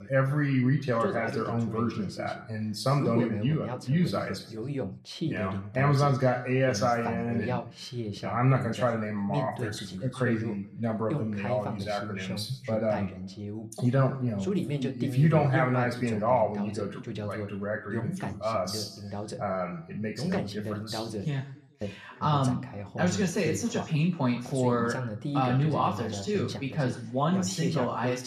every retailer has their own version of that. And some don't even use, use ISBN, you know, Amazon's got ASIN and you know I'm not going to try to name them off. There's a crazy number of them. They all use acronyms, but um, you don't, you know, if you don't have an ISBN at all, when you go to like direct or even through us um, it makes no difference. Yeah. Um, I was going to say, it's such a pain point for, uh, new authors, too, because one single